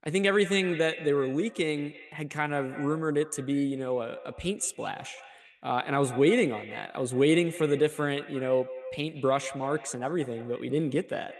I think everything that they were leaking had kind of rumored it to be, you know, a, a paint splash. Uh, and I was waiting on that. I was waiting for the different, you know, paint brush marks and everything, but we didn't get that.